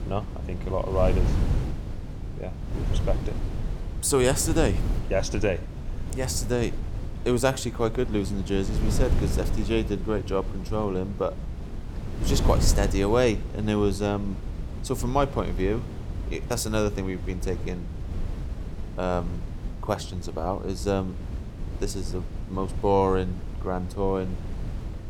no, I think a lot of riders Yeah, would respect it. So yesterday? Yesterday. Yesterday it was actually quite good losing the jerseys we said because FTJ did a great job controlling but it was just quite steady away and it was um, so from my point of view it, that's another thing we've been taking um, questions about is um, this is the most boring grand tour in